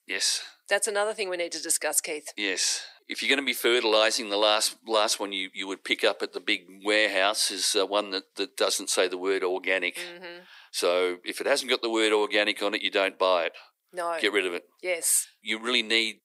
Yes, that's another thing we need to discuss, Keith. Yes, if you're going to be fertilising, the last last one you, you would pick up at the big warehouse is uh, one that, that doesn't say the word organic. Mm-hmm. So if it hasn't got the word organic on it, you don't buy it. No, get rid of it. Yes, you really need